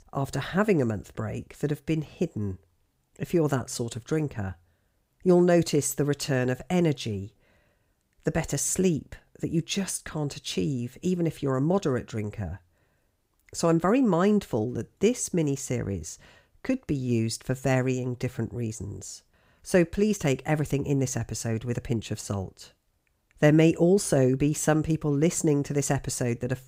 after having a month break that have been hidden. If you're that sort of drinker, you'll notice the return of energy, the better sleep that you just can't achieve, even if you're a moderate drinker. So I'm very mindful that this mini series could be used for varying different reasons. So please take everything in this episode with a pinch of salt. There may also be some people listening to this episode that are